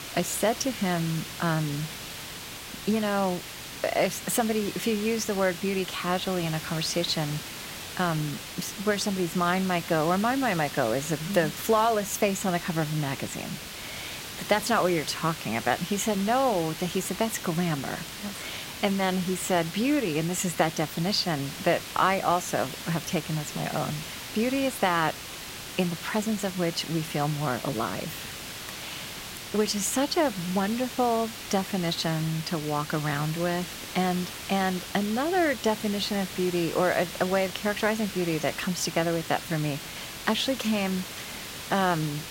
I said to him, um, you know if somebody if you use the word beauty casually in a conversation um where somebody's mind might go or my mind might go is a, mm-hmm. the flawless face on the cover of a magazine but that's not what you're talking about and he said no that he said that's glamour yes. and then he said beauty and this is that definition that i also have taken as my own beauty is that in the presence of which we feel more alive which is such a wonderful definition to walk around with and and another definition of beauty or a, a way of characterizing beauty that comes together with that for me actually came um,